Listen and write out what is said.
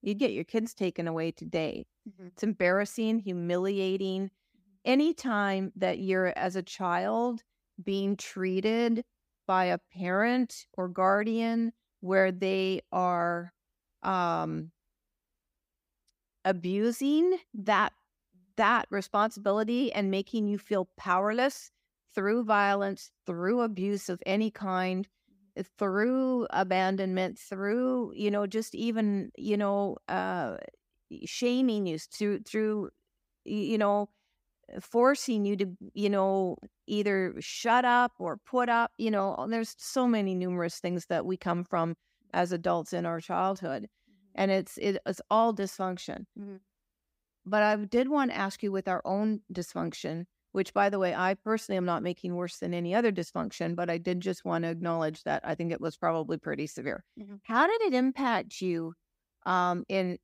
You'd get your kids taken away today. Mm-hmm. It's embarrassing, humiliating. Mm-hmm. Anytime that you're as a child being treated by a parent or guardian, where they are um, abusing that that responsibility and making you feel powerless through violence, through abuse of any kind, mm-hmm. through abandonment, through you know just even you know uh, shaming you through through you know forcing you to you know either shut up or put up you know there's so many numerous things that we come from as adults in our childhood mm-hmm. and it's it, it's all dysfunction mm-hmm. but i did want to ask you with our own dysfunction which by the way i personally am not making worse than any other dysfunction but i did just want to acknowledge that i think it was probably pretty severe mm-hmm. how did it impact you um in